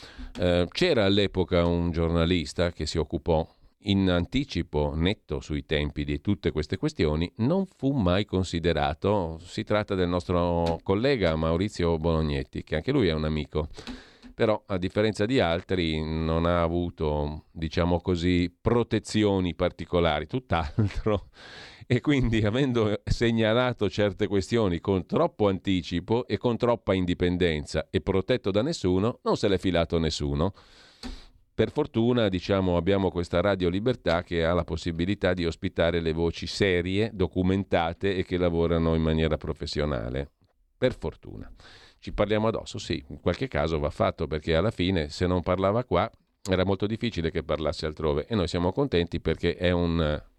Eh, c'era all'epoca un giornalista che si occupò in anticipo netto sui tempi di tutte queste questioni, non fu mai considerato, si tratta del nostro collega Maurizio Bolognetti, che anche lui è un amico però a differenza di altri non ha avuto, diciamo così, protezioni particolari tutt'altro. E quindi avendo segnalato certe questioni con troppo anticipo e con troppa indipendenza e protetto da nessuno, non se l'è filato nessuno. Per fortuna, diciamo, abbiamo questa Radio Libertà che ha la possibilità di ospitare le voci serie, documentate e che lavorano in maniera professionale. Per fortuna. Ci parliamo addosso. Sì, in qualche caso va fatto perché alla fine, se non parlava qua, era molto difficile che parlasse altrove. E noi siamo contenti perché è un